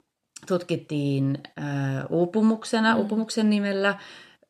tutkittiin uupumuksena mm. uupumuksen nimellä,